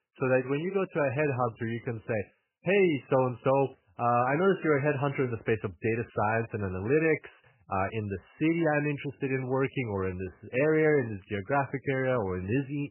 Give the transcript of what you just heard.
so that when you go to a headhunter, you can say, Hey, so and so, I noticed you're a headhunter in the space of data science and analytics. Uh, in the city I'm interested in working, or in this area, in this geographic area, or in, this e-